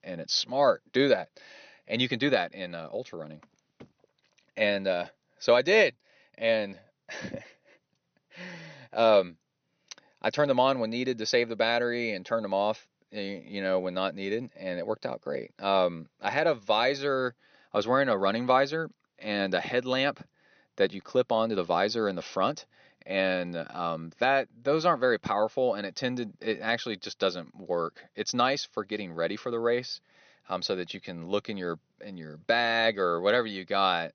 and it's smart. Do that, and you can do that in uh, ultra running. And uh, so I did, and. Um, I turned them on when needed to save the battery and turn them off you know when not needed and it worked out great um I had a visor I was wearing a running visor and a headlamp that you clip onto the visor in the front and um that those aren't very powerful and it tended it actually just doesn't work It's nice for getting ready for the race um so that you can look in your in your bag or whatever you got